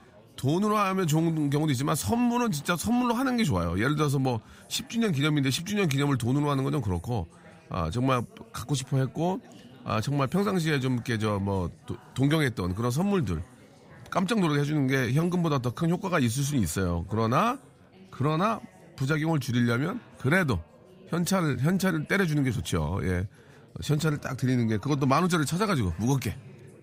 돈으로 하면 좋은 경우도 있지만 선물은 진짜 선물로 하는 게 좋아요. 예를 들어서 뭐 10주년 기념인데 10주년 기념을 돈으로 하는 건는 그렇고, 아, 정말 갖고 싶어 했고, 아, 정말 평상시에 좀이렇저뭐 동경했던 그런 선물들. 깜짝 놀라게 해주는 게 현금보다 더큰 효과가 있을 수 있어요. 그러나, 그러나 부작용을 줄이려면 그래도 현찰, 현찰을 때려주는 게 좋죠. 예. 현찰을딱 드리는 게, 그것도 만 원짜리 를 찾아가지고, 무겁게.